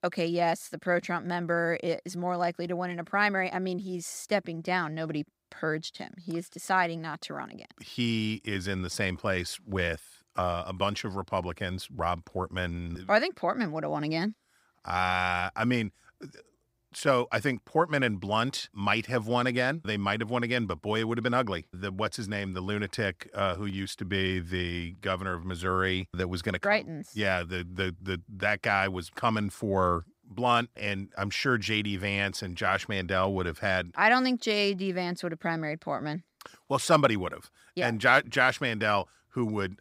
okay, yes, the pro Trump member is more likely to win in a primary. I mean, he's stepping down. Nobody purged him. He is deciding not to run again. He is in the same place with uh, a bunch of Republicans, Rob Portman. I think Portman would have won again. Uh, I mean, th- so i think portman and blunt might have won again they might have won again but boy it would have been ugly the what's his name the lunatic uh, who used to be the governor of missouri that was going to yeah the, the the that guy was coming for blunt and i'm sure j.d vance and josh mandel would have had i don't think j.d vance would have primaried portman well somebody would have yeah. and jo- josh mandel who would